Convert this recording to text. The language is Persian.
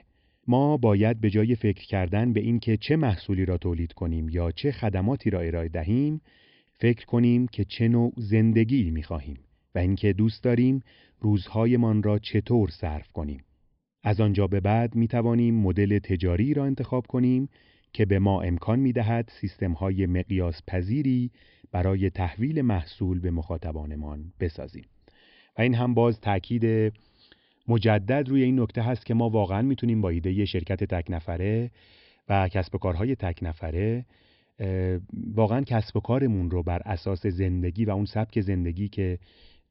ما باید به جای فکر کردن به اینکه چه محصولی را تولید کنیم یا چه خدماتی را ارائه دهیم فکر کنیم که چه نوع زندگی می خواهیم و اینکه دوست داریم روزهایمان را چطور صرف کنیم. از آنجا به بعد می مدل تجاری را انتخاب کنیم که به ما امکان می دهد سیستم های مقیاس پذیری برای تحویل محصول به مخاطبانمان بسازیم. و این هم باز تاکید مجدد روی این نکته هست که ما واقعا میتونیم با ایده شرکت تک نفره و کسب و کارهای تک نفره واقعا کسب و کارمون رو بر اساس زندگی و اون سبک زندگی که